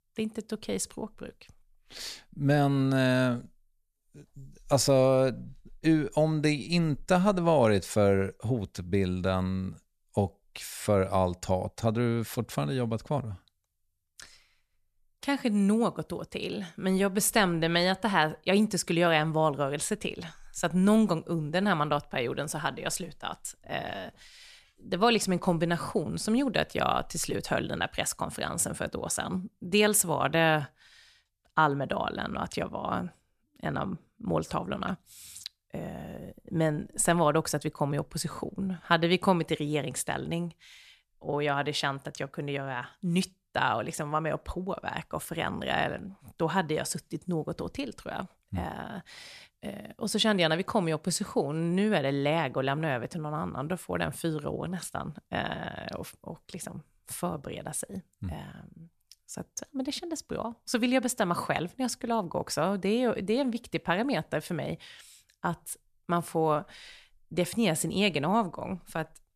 det är inte ett okej okay språkbruk. Men eh... Alltså, om det inte hade varit för hotbilden och för allt hat, hade du fortfarande jobbat kvar Kanske något år till. Men jag bestämde mig att det här jag inte skulle göra en valrörelse till. Så att någon gång under den här mandatperioden så hade jag slutat. Det var liksom en kombination som gjorde att jag till slut höll den där presskonferensen för ett år sedan. Dels var det Almedalen och att jag var en av måltavlorna. Men sen var det också att vi kom i opposition. Hade vi kommit i regeringsställning och jag hade känt att jag kunde göra nytta och liksom vara med och påverka och förändra, då hade jag suttit något år till tror jag. Mm. Och så kände jag när vi kom i opposition, nu är det läge att lämna över till någon annan, då får den fyra år nästan och liksom förbereda sig. Mm. Så att, men det kändes bra. Så ville jag bestämma själv när jag skulle avgå också. Det är, det är en viktig parameter för mig. Att man får definiera sin egen avgång. För att